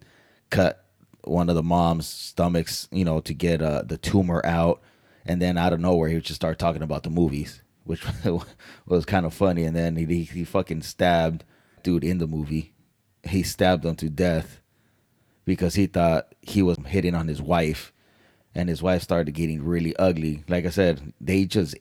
cut one of the mom's stomachs, you know, to get uh, the tumor out. And then out of nowhere, he would just start talking about the movies, which was kind of funny. And then he, he, he fucking stabbed dude in the movie. He stabbed him to death because he thought he was hitting on his wife and his wife started getting really ugly. Like I said, they just